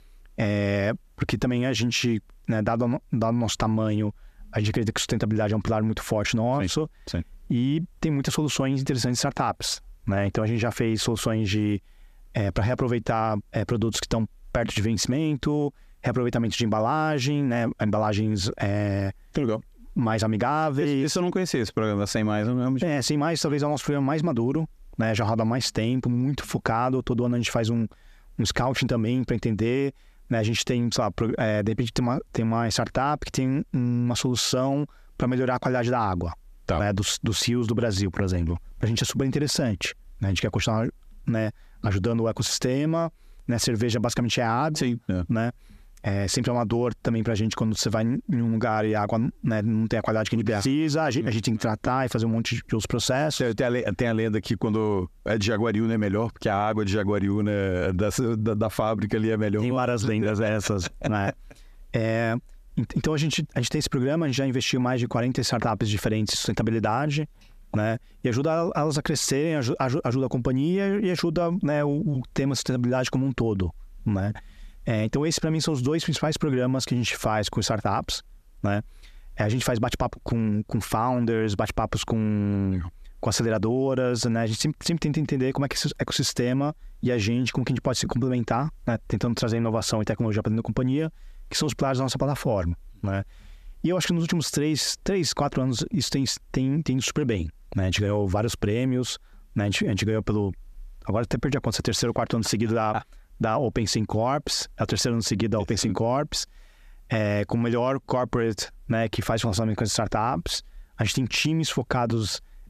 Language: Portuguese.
é, porque também a gente, né, dado o nosso tamanho, a gente acredita que sustentabilidade é um pilar muito forte no sim, nosso. Sim. E tem muitas soluções interessantes de startups, né, então a gente já fez soluções de é, para reaproveitar é, produtos que estão perto de vencimento, reaproveitamento de embalagem, né? Embalagens é, mais amigáveis... Isso, isso eu não conhecia esse programa, sem mais... O de... É, sem mais, talvez é o nosso programa mais maduro, né? Já roda mais tempo, muito focado, todo ano a gente faz um, um scouting também para entender, né? A gente tem, sei lá, é, de repente tem uma, tem uma startup que tem uma solução para melhorar a qualidade da água, tá. né, dos, dos rios do Brasil, por exemplo. Pra gente é super interessante, né, A gente quer continuar, né? ajudando o ecossistema, né, a cerveja basicamente é água é. né, é, sempre é uma dor também para a gente quando você vai n- em um lugar e a água n- né? não tem a qualidade que a gente precisa, a gente, a gente tem que tratar e fazer um monte de, de outros processos. Tem a, tem a lenda que quando é de jaguariúna é melhor, porque a água de jaguariúna né, da, da fábrica ali é melhor. Tem várias lendas essas né. é, ent- então a gente, a gente tem esse programa, a gente já investiu mais de 40 startups diferentes em sustentabilidade, né? E ajuda elas a crescerem, ajuda a companhia e ajuda né, o, o tema de sustentabilidade como um todo. Né? É, então, esses, para mim, são os dois principais programas que a gente faz com startups. Né? É, a gente faz bate-papo com, com founders, bate-papos com, com aceleradoras. Né? A gente sempre, sempre tenta entender como é que é esse ecossistema e a gente, como que a gente pode se complementar, né? tentando trazer inovação e tecnologia para dentro da companhia, que são os pilares da nossa plataforma. Né? E eu acho que nos últimos 3, três, 4 três, anos isso tem, tem, tem indo super bem. Né, a gente ganhou vários prêmios, né, a, gente, a gente ganhou pelo. Agora até perdi a conta, é o terceiro quarto ano seguido da ah. da Open Syncorps, é o terceiro ano seguido da é Open Syncorps, é, com o melhor corporate né, que faz relacionamento com as startups. A gente tem times focados